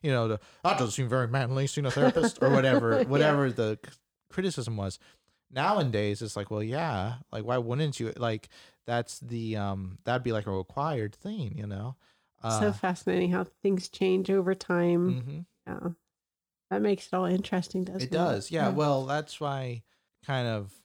you know that oh, doesn't seem very manly seeing a therapist or whatever whatever yeah. the criticism was nowadays it's like well yeah like why wouldn't you like that's the um that'd be like a required thing you know uh, so fascinating how things change over time mm-hmm. yeah that makes it all interesting does not it? it does yeah, yeah. well that's why kind of